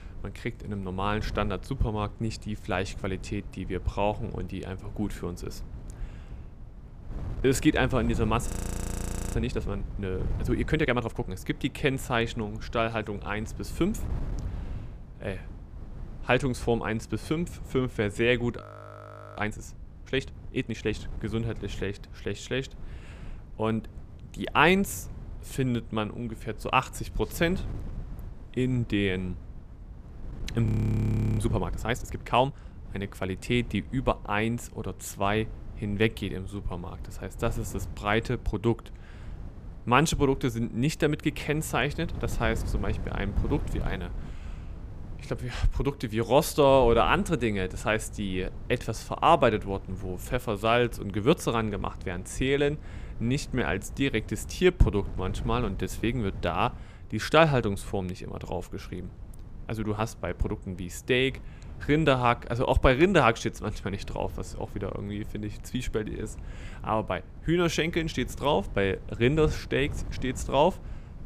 man kriegt in einem normalen Standard Supermarkt nicht die Fleischqualität, die wir brauchen und die einfach gut für uns ist. Es geht einfach in dieser Masse nicht, dass man... Eine also ihr könnt ja gerne mal drauf gucken. Es gibt die Kennzeichnung Stallhaltung 1 bis 5. Äh, Haltungsform 1 bis 5. 5 wäre sehr gut. 1 ist schlecht. Ethnisch schlecht. Gesundheitlich schlecht. Schlecht, schlecht. Und die 1 findet man ungefähr zu 80% in den, im Supermarkt. Das heißt, es gibt kaum eine Qualität, die über 1 oder 2 hinweggeht im Supermarkt. Das heißt, das ist das breite Produkt. Manche Produkte sind nicht damit gekennzeichnet, das heißt zum Beispiel ein Produkt wie eine, ich glaube Produkte wie Roster oder andere Dinge, das heißt, die etwas verarbeitet wurden, wo Pfeffer, Salz und Gewürze ran gemacht werden, zählen nicht mehr als direktes Tierprodukt manchmal und deswegen wird da die Stallhaltungsform nicht immer drauf geschrieben. Also du hast bei Produkten wie Steak, Rinderhack, also auch bei Rinderhack steht es manchmal nicht drauf, was auch wieder irgendwie, finde ich, zwiespältig ist. Aber bei Hühnerschenkeln steht es drauf, bei Rindersteaks steht es drauf,